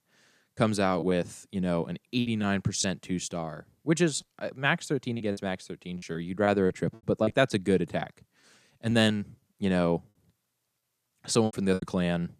comes out with, you know, an 89% two star, which is uh, max 13 against max 13, sure, you'd rather a triple, but, like, that's a good attack. And then, you know, someone from the other clan,